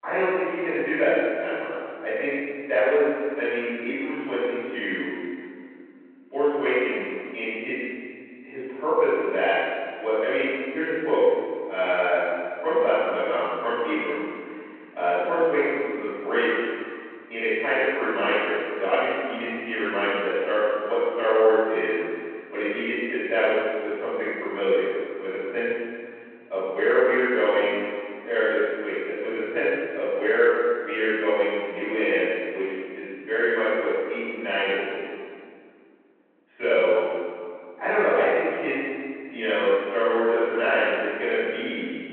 I don't think he's going to do that this time around. I think that was, I mean, Abrams went into Force Awakens and his his purpose of that. What I mean, here's a quote uh, from Slashfilm.com from Abrams: uh, "The Force Awakens was a bridge and a kind of reminder. The audience needed to be reminded that Star what Star Wars is, but it needed to establish with something familiar, with a sense of where we are going." Er, wait, with a sense of where we are going to new lands, which is very much what eight and nine will do. So, I don't know. I think his, you know, Star Wars episode nine is gonna be